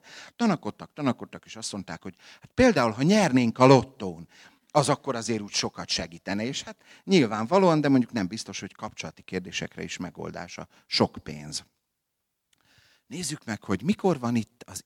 Tanakodtak, tanakodtak, és azt mondták, hogy hát például, ha nyernénk a lottón, az akkor azért úgy sokat segítene. És hát nyilvánvalóan, de mondjuk nem biztos, hogy kapcsolati kérdésekre is megoldása sok pénz. Nézzük meg, hogy mikor van itt az